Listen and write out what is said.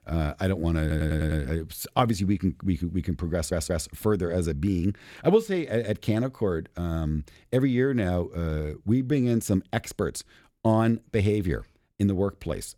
Uh, I don't want to. Obviously, we can, we can we can progress further as a being. I will say, at, at Canaccord, um, every year now uh, we bring in some experts on behavior. In the workplace,